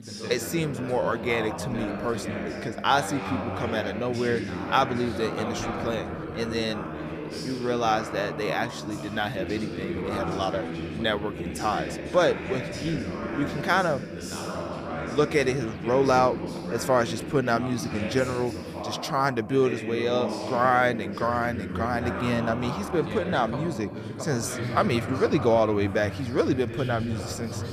it seems more organic to me personally because I see people come out of nowhere. I believe the industry plant, and then you realize that they actually did not have anything, and they had a lot of networking ties. But with Ye, you can kind of look at it, his rollout as far as just putting out music in general, just trying to build his way up, grind and grind and grind again. i mean, he's been putting out music since, i mean, if you really go all the way back, he's really been putting out music since uh,